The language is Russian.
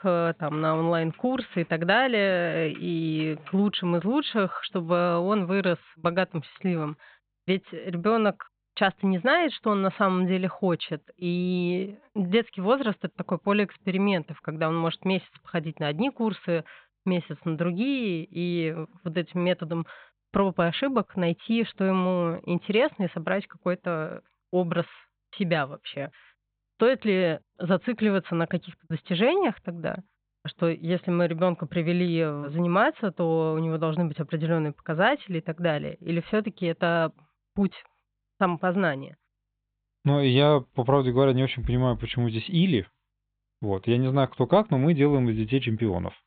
там, на онлайн-курсы и так далее, и к лучшим из лучших, чтобы он вырос богатым, счастливым. Ведь ребенок, часто не знает, что он на самом деле хочет. И детский возраст — это такое поле экспериментов, когда он может месяц походить на одни курсы, месяц на другие, и вот этим методом проб и ошибок найти, что ему интересно, и собрать какой-то образ себя вообще. Стоит ли зацикливаться на каких-то достижениях тогда? Что если мы ребенка привели заниматься, то у него должны быть определенные показатели и так далее. Или все-таки это путь самопознание. Ну, я, по правде говоря, не очень понимаю, почему здесь или. Вот. Я не знаю, кто как, но мы делаем из детей чемпионов.